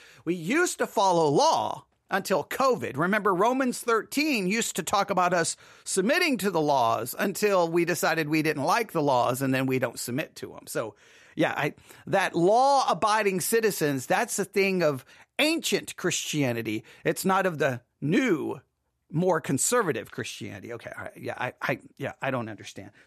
we used to follow law." Until COVID, remember Romans thirteen used to talk about us submitting to the laws until we decided we didn't like the laws, and then we don't submit to them. So, yeah, I, that law-abiding citizens—that's the thing of ancient Christianity. It's not of the new, more conservative Christianity. Okay, all right, yeah, I, I, yeah, I don't understand.